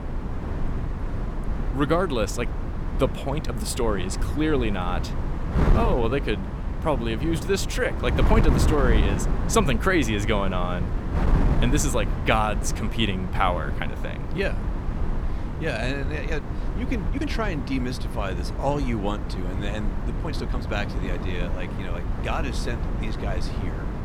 regardless, like. The point of the story is clearly not, oh, well, they could probably have used this trick. Like, the point of the story is something crazy is going on, and this is like God's competing power kind of thing. Yeah. Yeah. And, and, and you, can, you can try and demystify this all you want to. And, and the point still comes back to the idea like, you know, like God has sent these guys here,